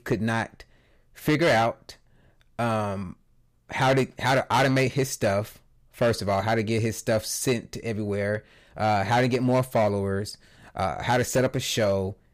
could not figure out. Um how to how to automate his stuff, first of all, how to get his stuff sent to everywhere, uh, how to get more followers, uh, how to set up a show